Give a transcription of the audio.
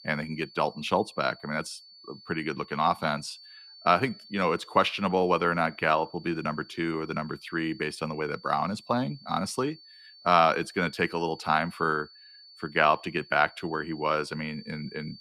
and they can get Dalton Schultz back i mean that's a pretty good looking offense i think you know it's questionable whether or not Gallup will be the number 2 or the number 3 based on the way that brown is playing honestly uh it's going to take a little time for for Gallup to get back to where he was i mean in in